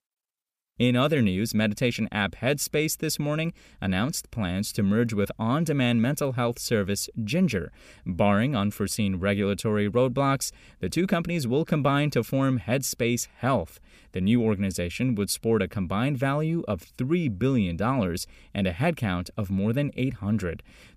In other news, meditation app Headspace this morning announced plans to merge with on-demand mental health service Ginger. Barring unforeseen regulatory roadblocks, the two companies will combine to form Headspace Health. The new organization would sport a combined value of 3 billion dollars and a headcount of more than 800.